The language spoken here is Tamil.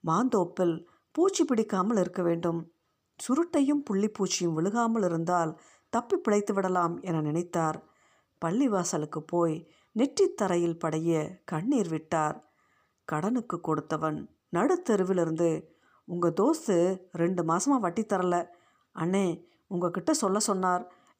மாந்தோப்பில் பூச்சி பிடிக்காமல் இருக்க வேண்டும் சுருட்டையும் புள்ளிப்பூச்சியும் விழுகாமல் இருந்தால் தப்பி பிழைத்து விடலாம் என நினைத்தார் பள்ளிவாசலுக்கு போய் நெற்றித் தரையில் படைய கண்ணீர் விட்டார் கடனுக்கு கொடுத்தவன் நடு தெருவிலிருந்து உங்கள் தோஸ்து ரெண்டு மாதமாக வட்டி தரல அண்ணே உங்ககிட்ட சொல்ல சொன்னார்